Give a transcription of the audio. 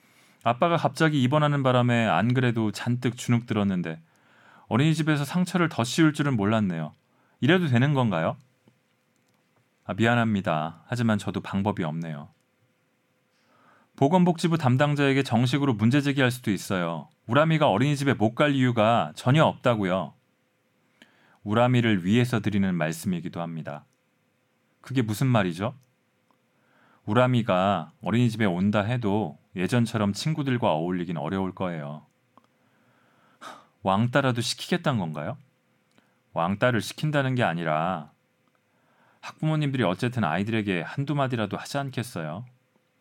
아빠가 갑자기 입원하는 바람에 안 그래도 잔뜩 주눅 들었는데 어린이집에서 상처를 더 씌울 줄은 몰랐네요. 이래도 되는 건가요? 아, 미안합니다. 하지만 저도 방법이 없네요. 보건복지부 담당자에게 정식으로 문제 제기할 수도 있어요. 우라미가 어린이집에 못갈 이유가 전혀 없다고요. 우라미를 위해서 드리는 말씀이기도 합니다. 그게 무슨 말이죠? 우라미가 어린이집에 온다 해도 예전처럼 친구들과 어울리긴 어려울 거예요. 왕따라도 시키겠다는 건가요? 왕따를 시킨다는 게 아니라... 학부모님들이 어쨌든 아이들에게 한두 마디라도 하지 않겠어요?